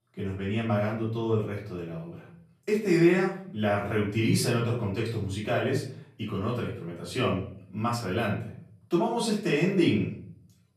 que nos venía amagando todo el resto de la obra. Esta idea la reutiliza en otros contextos musicales y con otra instrumentación más adelante. Tomamos este ending